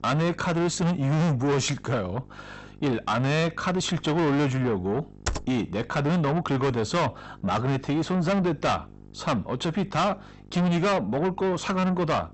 아내의 카드를 쓰는 이유는 무엇일까요? 1. 아내의 카드 실적을 올려주려고. 2. 내 카드는 너무 긁어대서 마그네틱이 손상됐다. 3. 어차피 다 김은희가 먹을 거 사가는 거다.